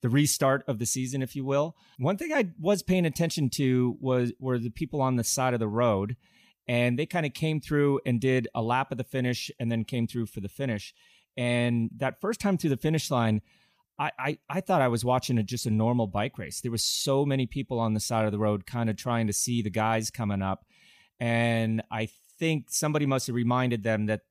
the restart of the season, if you will. One thing I was paying attention to was were the people on the side of the road, and they kind of came through and did a lap of the finish, and then came through for the finish. And that first time through the finish line, I I, I thought I was watching a, just a normal bike race. There were so many people on the side of the road, kind of trying to see the guys coming up, and I think somebody must have reminded them that